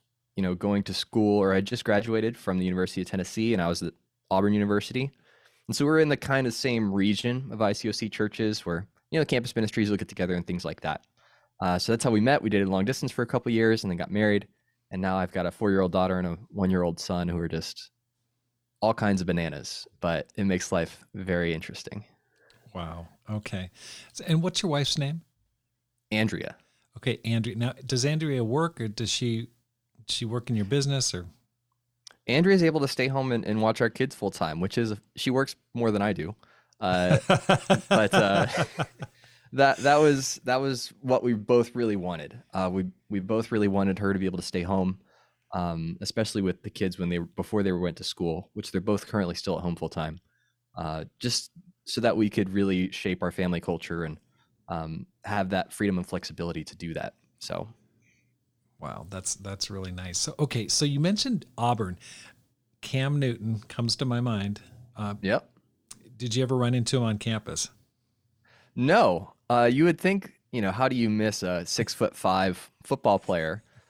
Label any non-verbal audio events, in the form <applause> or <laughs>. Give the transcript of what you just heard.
you know, going to school, or I just graduated from the University of Tennessee, and I was at Auburn University. And so we're in the kind of same region of ICOC churches where, you know, campus ministries will get together and things like that. Uh, so that's how we met. We dated long distance for a couple of years and then got married. And now I've got a four-year-old daughter and a one-year-old son who are just all kinds of bananas, but it makes life very interesting. Wow. Okay. And what's your wife's name? Andrea. Okay, Andrea. Now, does Andrea work or does she, does she work in your business or...? Andrea is able to stay home and, and watch our kids full time, which is she works more than I do. Uh, <laughs> but uh, <laughs> that that was that was what we both really wanted. Uh, we we both really wanted her to be able to stay home, um, especially with the kids when they before they went to school. Which they're both currently still at home full time, uh, just so that we could really shape our family culture and um, have that freedom and flexibility to do that. So. Wow, that's that's really nice. So, okay, so you mentioned Auburn. Cam Newton comes to my mind. Uh, yep. Did you ever run into him on campus? No. Uh, you would think, you know, how do you miss a six foot five football player?